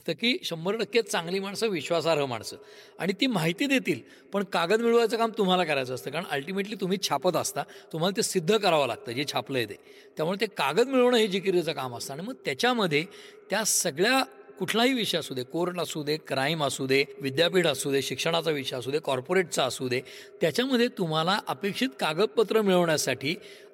की शंभर टक्के चांगली माणसं विश्वासार्ह माणसं आणि ती माहिती देतील पण कागद मिळवायचं काम तुम्हाला करायचं असतं कारण अल्टिमेटली तुम्ही छापत असता तुम्हाला ते सिद्ध करावं लागतं जे छापलं आहे ते त्यामुळे ते कागद मिळवणं हे जिकिरीचं काम असतं आणि मग त्याच्यामध्ये त्या सगळ्या कुठलाही विषय असू दे कोर्ट असू दे क्राईम असू दे विद्यापीठ असू दे शिक्षणाचा विषय असू दे कॉर्पोरेटचा असू दे त्याच्यामध्ये तुम्हाला अपेक्षित कागदपत्र मिळवण्यासाठी